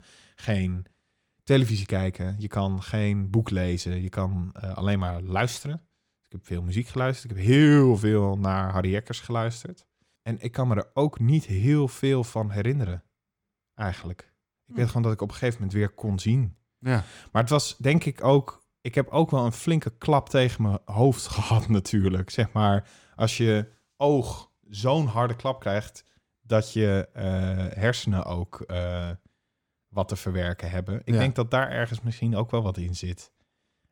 geen televisie kijken, je kan geen boek lezen... je kan uh, alleen maar luisteren. Dus ik heb veel muziek geluisterd, ik heb heel veel naar Harry Eckers geluisterd. En ik kan me er ook niet heel veel van herinneren, eigenlijk. Ik weet hm. gewoon dat ik op een gegeven moment weer kon zien. Ja. Maar het was denk ik ook... Ik heb ook wel een flinke klap tegen mijn hoofd gehad natuurlijk. Zeg maar, als je oog zo'n harde klap krijgt... dat je uh, hersenen ook uh, wat te verwerken hebben. Ik ja. denk dat daar ergens misschien ook wel wat in zit.